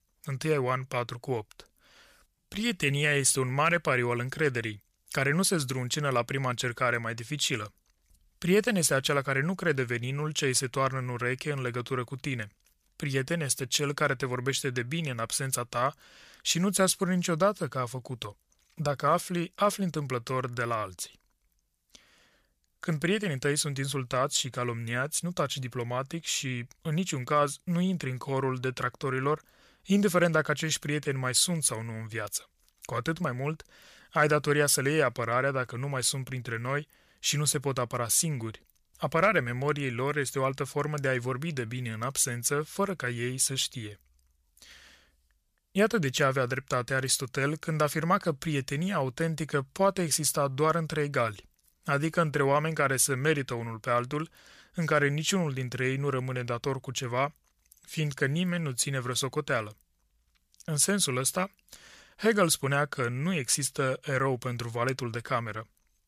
1 Ioan 4,8 Prietenia este un mare pariu al încrederii, care nu se zdruncină la prima încercare mai dificilă. Prieten este acela care nu crede veninul ce îi se toarnă în ureche în legătură cu tine. Prieten este cel care te vorbește de bine în absența ta și nu ți-a spus niciodată că a făcut-o. Dacă afli, afli întâmplător de la alții. Când prietenii tăi sunt insultați și calomniați, nu taci diplomatic și, în niciun caz, nu intri în corul detractorilor, indiferent dacă acești prieteni mai sunt sau nu în viață. Cu atât mai mult, ai datoria să le iei apărarea dacă nu mai sunt printre noi și nu se pot apăra singuri. Apărarea memoriei lor este o altă formă de a-i vorbi de bine în absență, fără ca ei să știe. Iată de ce avea dreptate Aristotel când afirma că prietenia autentică poate exista doar între egali adică între oameni care se merită unul pe altul, în care niciunul dintre ei nu rămâne dator cu ceva, fiindcă nimeni nu ține vreo socoteală. În sensul ăsta, Hegel spunea că nu există erou pentru valetul de cameră,